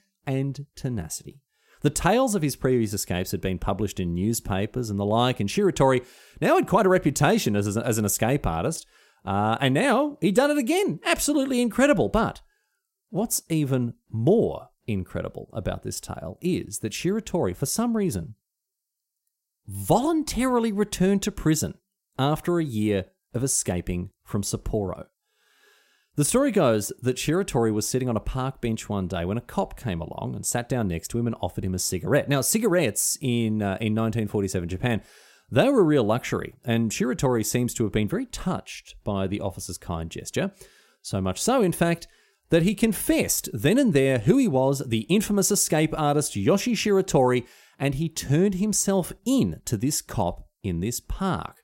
and tenacity. The tales of his previous escapes had been published in newspapers and the like, and Shiratori now had quite a reputation as an escape artist, uh, and now he'd done it again. Absolutely incredible. But what's even more incredible about this tale is that Shiratori, for some reason, voluntarily returned to prison after a year of escaping from Sapporo. The story goes that Shiratori was sitting on a park bench one day when a cop came along and sat down next to him and offered him a cigarette. Now, cigarettes in uh, in 1947 Japan, they were a real luxury, and Shiratori seems to have been very touched by the officer's kind gesture, so much so in fact that he confessed then and there who he was, the infamous escape artist Yoshi Shiratori, and he turned himself in to this cop in this park.